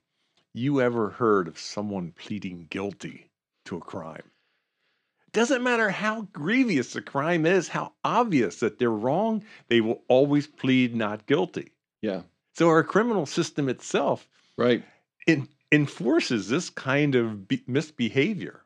you ever heard of someone pleading guilty to a crime. Doesn't matter how grievous the crime is, how obvious that they're wrong, they will always plead not guilty. Yeah. So our criminal system itself right. in, enforces this kind of be, misbehavior.